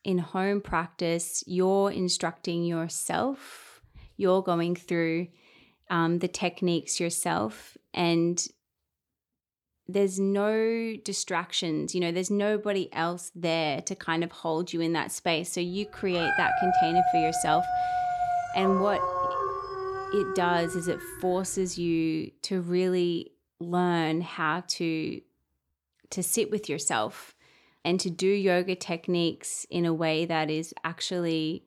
in home practice, you're instructing yourself, you're going through um, the techniques yourself. And there's no distractions you know there's nobody else there to kind of hold you in that space so you create that container for yourself and what it does is it forces you to really learn how to to sit with yourself and to do yoga techniques in a way that is actually